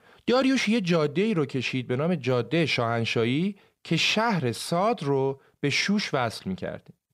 داریوش یه جاده ای رو کشید به نام جاده شاهنشاهی که شهر ساد رو به شوش وصل میکرد.